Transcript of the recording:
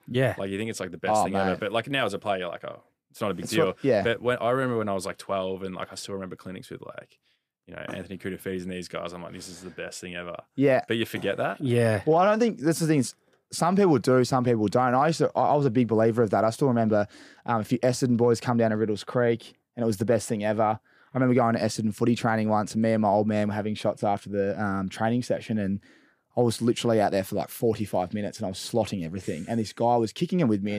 yeah. Like you think it's like the best oh, thing mate. ever. But like now as a player you're like oh it's not a big it's deal. What, yeah. But when I remember when I was like twelve and like I still remember clinics with like you know Anthony Kudafis and these guys. I'm like this is the best thing ever. Yeah. But you forget that. Yeah. Well I don't think that's the thing some people do, some people don't. I, used to, I was a big believer of that. I still remember um, a few Essendon boys come down to Riddles Creek and it was the best thing ever. I remember going to Essendon footy training once and me and my old man were having shots after the um, training session and I was literally out there for like 45 minutes and I was slotting everything. And this guy was kicking him with me